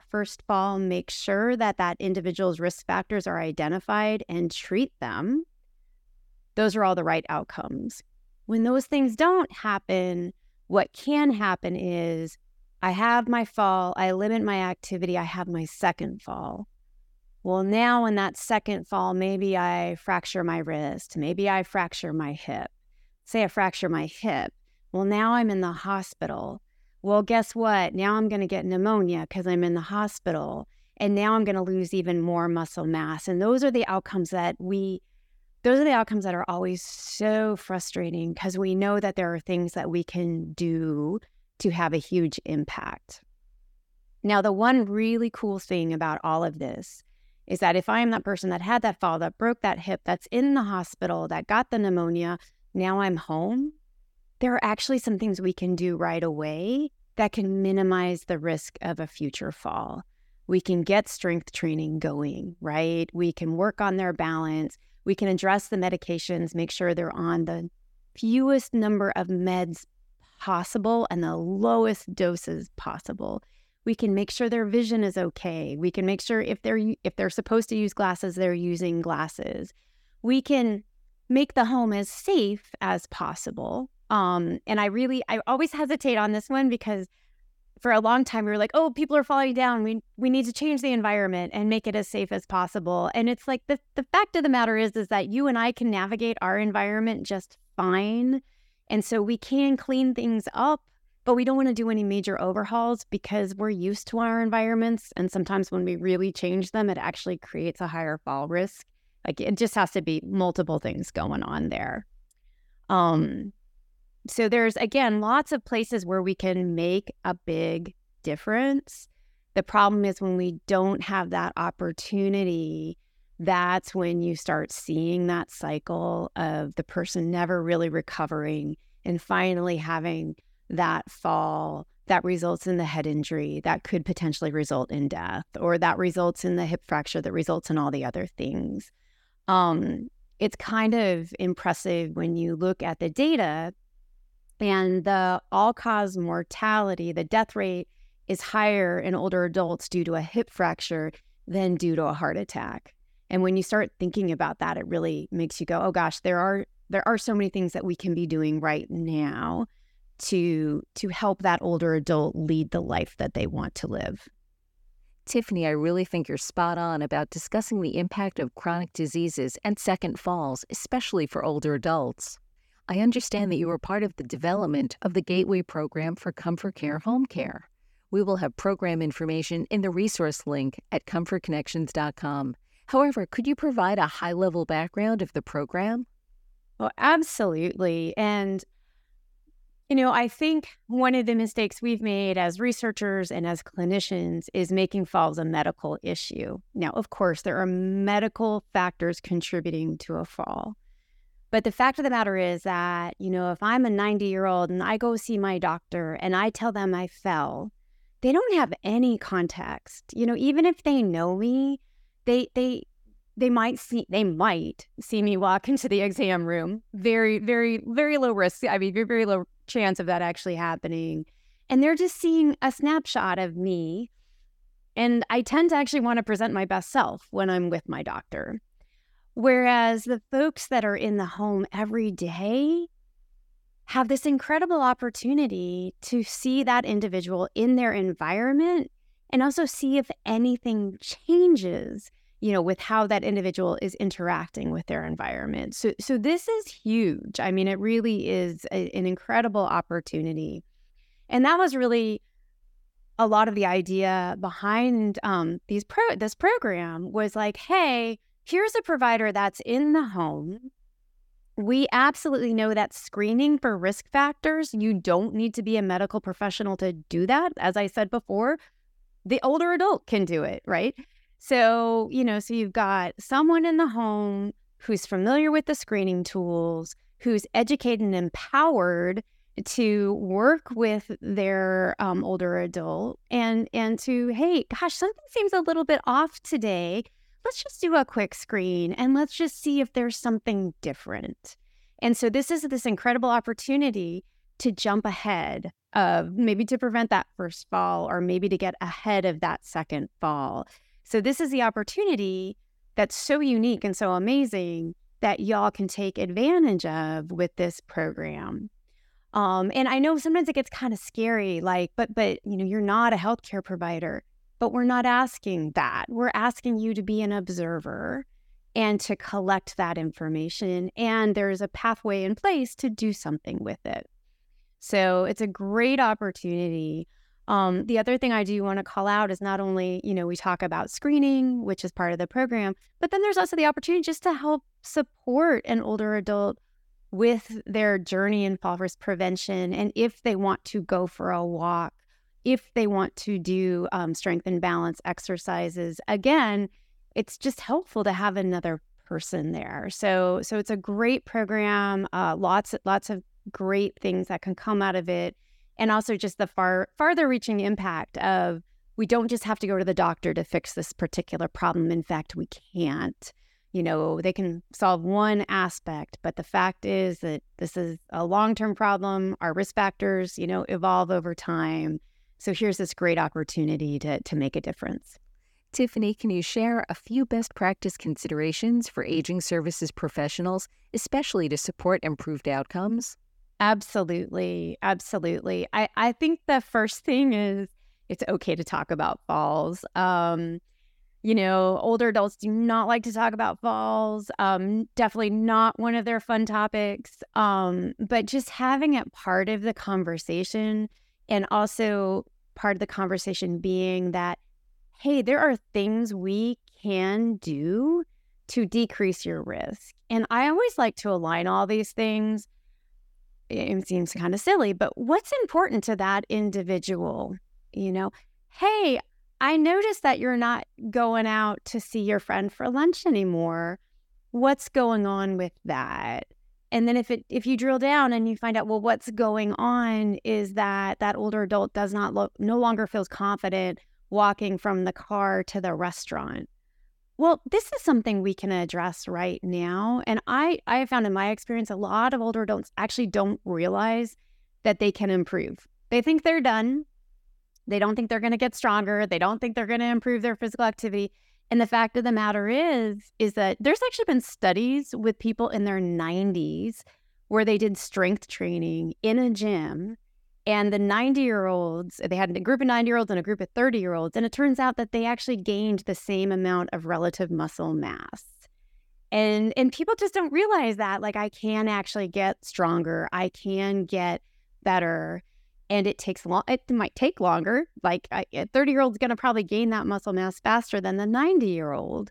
first fall, make sure that that individual's risk factors are identified and treat them, those are all the right outcomes. When those things don't happen, what can happen is I have my fall, I limit my activity, I have my second fall. Well, now in that second fall, maybe I fracture my wrist, maybe I fracture my hip. Say I fracture my hip. Well, now I'm in the hospital. Well, guess what? Now I'm going to get pneumonia because I'm in the hospital. And now I'm going to lose even more muscle mass. And those are the outcomes that we. Those are the outcomes that are always so frustrating because we know that there are things that we can do to have a huge impact. Now, the one really cool thing about all of this is that if I am that person that had that fall, that broke that hip, that's in the hospital, that got the pneumonia, now I'm home, there are actually some things we can do right away that can minimize the risk of a future fall. We can get strength training going, right? We can work on their balance we can address the medications make sure they're on the fewest number of meds possible and the lowest doses possible we can make sure their vision is okay we can make sure if they're if they're supposed to use glasses they're using glasses we can make the home as safe as possible um, and i really i always hesitate on this one because for a long time we were like oh people are falling down we we need to change the environment and make it as safe as possible and it's like the the fact of the matter is is that you and i can navigate our environment just fine and so we can clean things up but we don't want to do any major overhauls because we're used to our environments and sometimes when we really change them it actually creates a higher fall risk like it just has to be multiple things going on there um so, there's again lots of places where we can make a big difference. The problem is when we don't have that opportunity, that's when you start seeing that cycle of the person never really recovering and finally having that fall that results in the head injury that could potentially result in death or that results in the hip fracture that results in all the other things. Um, it's kind of impressive when you look at the data and the all cause mortality the death rate is higher in older adults due to a hip fracture than due to a heart attack and when you start thinking about that it really makes you go oh gosh there are, there are so many things that we can be doing right now to to help that older adult lead the life that they want to live tiffany i really think you're spot on about discussing the impact of chronic diseases and second falls especially for older adults I understand that you were part of the development of the Gateway Program for Comfort Care Home Care. We will have program information in the resource link at comfortconnections.com. However, could you provide a high level background of the program? Oh, well, absolutely. And, you know, I think one of the mistakes we've made as researchers and as clinicians is making falls a medical issue. Now, of course, there are medical factors contributing to a fall. But the fact of the matter is that, you know, if I'm a 90 year old and I go see my doctor and I tell them I fell, they don't have any context. You know, even if they know me, they they they might see they might see me walk into the exam room. Very, very, very low risk. I mean very, very low chance of that actually happening. And they're just seeing a snapshot of me. And I tend to actually want to present my best self when I'm with my doctor. Whereas the folks that are in the home every day have this incredible opportunity to see that individual in their environment and also see if anything changes, you know, with how that individual is interacting with their environment. So So this is huge. I mean, it really is a, an incredible opportunity. And that was really a lot of the idea behind um, these pro- this program was like, hey, Here's a provider that's in the home. We absolutely know that screening for risk factors, you don't need to be a medical professional to do that. as I said before. the older adult can do it, right? So you know, so you've got someone in the home who's familiar with the screening tools, who's educated and empowered to work with their um, older adult and and to, hey, gosh, something seems a little bit off today let's just do a quick screen and let's just see if there's something different and so this is this incredible opportunity to jump ahead of maybe to prevent that first fall or maybe to get ahead of that second fall so this is the opportunity that's so unique and so amazing that y'all can take advantage of with this program um, and i know sometimes it gets kind of scary like but but you know you're not a healthcare provider but we're not asking that. We're asking you to be an observer and to collect that information. And there's a pathway in place to do something with it. So it's a great opportunity. Um, the other thing I do want to call out is not only, you know, we talk about screening, which is part of the program, but then there's also the opportunity just to help support an older adult with their journey in fall risk prevention. And if they want to go for a walk, if they want to do um, strength and balance exercises, again, it's just helpful to have another person there. So so it's a great program, uh, lots lots of great things that can come out of it. and also just the far farther reaching impact of we don't just have to go to the doctor to fix this particular problem. In fact, we can't. You know, they can solve one aspect, but the fact is that this is a long term problem. Our risk factors, you know, evolve over time. So, here's this great opportunity to, to make a difference. Tiffany, can you share a few best practice considerations for aging services professionals, especially to support improved outcomes? Absolutely. Absolutely. I, I think the first thing is it's okay to talk about falls. Um, you know, older adults do not like to talk about falls, um, definitely not one of their fun topics. Um, but just having it part of the conversation. And also, part of the conversation being that, hey, there are things we can do to decrease your risk. And I always like to align all these things. It seems kind of silly, but what's important to that individual? You know, hey, I noticed that you're not going out to see your friend for lunch anymore. What's going on with that? and then if it if you drill down and you find out well what's going on is that that older adult does not look no longer feels confident walking from the car to the restaurant well this is something we can address right now and i, I have found in my experience a lot of older adults actually don't realize that they can improve they think they're done they don't think they're going to get stronger they don't think they're going to improve their physical activity and the fact of the matter is is that there's actually been studies with people in their 90s where they did strength training in a gym and the 90-year-olds they had a group of 90-year-olds and a group of 30-year-olds and it turns out that they actually gained the same amount of relative muscle mass. And and people just don't realize that like I can actually get stronger. I can get better and it, takes lo- it might take longer, like a 30-year-old is going to probably gain that muscle mass faster than the 90-year-old,